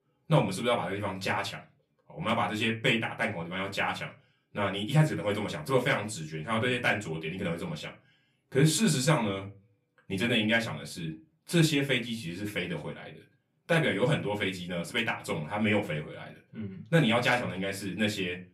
，那我们是不是要把这个地方加强？我们要把这些被打弹孔的地方要加强。那你一开始可能会这么想，这个非常直觉。你看到这些弹着点，你可能会这么想。可是事实上呢，你真的应该想的是，这些飞机其实是飞得回来的，代表有很多飞机呢是被打中了，它没有飞回来的。嗯，那你要加强的应该是那些